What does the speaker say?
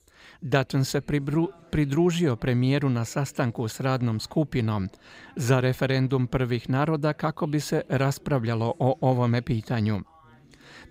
Dutton se pribru, pridružio premijeru na sastanku s radnom skupinom za referendum Prvih naroda kako bi se raspravljalo o ovome pitanju.